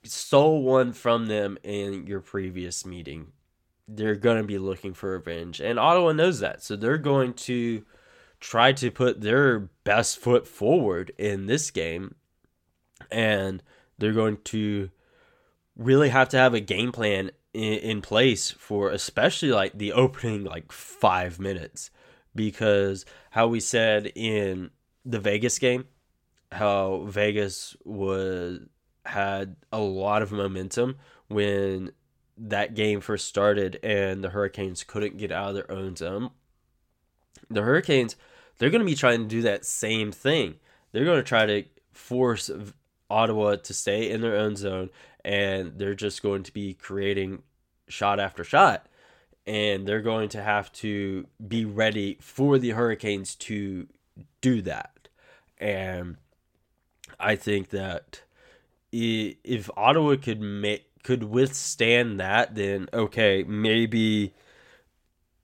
stole one from them in your previous meeting they're going to be looking for revenge and ottawa knows that so they're going to try to put their best foot forward in this game and they're going to really have to have a game plan in, in place for especially like the opening like five minutes because how we said in the vegas game how vegas was had a lot of momentum when that game first started, and the Hurricanes couldn't get out of their own zone. The Hurricanes, they're going to be trying to do that same thing. They're going to try to force Ottawa to stay in their own zone, and they're just going to be creating shot after shot. And they're going to have to be ready for the Hurricanes to do that. And I think that. If Ottawa could make, could withstand that, then okay, maybe